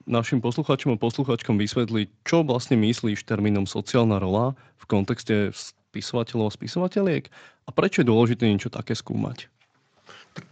našim posluchačom a posluchačkom vysvetliť, čo vlastne myslíš termínom sociálna rola v kontexte spisovateľov a spisovateľiek a prečo je dôležité niečo také skúmať.